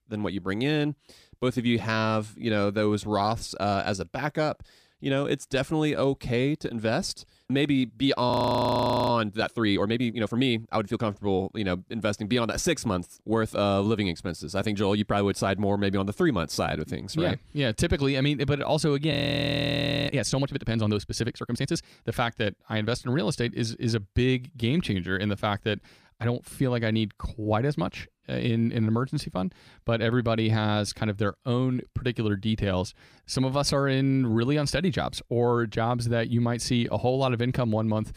than what you bring in both of you have you know those roths uh, as a backup you know, it's definitely okay to invest maybe beyond that three or maybe, you know, for me, I would feel comfortable, you know, investing beyond that six month worth of uh, living expenses. I think Joel, you probably would side more maybe on the three month side of things, right? Yeah. yeah, typically. I mean, but also again, yeah, so much of it depends on those specific circumstances. The fact that I invest in real estate is is a big game changer in the fact that I don't feel like I need quite as much. In, in an emergency fund, but everybody has kind of their own particular details. Some of us are in really unsteady jobs or jobs that you might see a whole lot of income one month,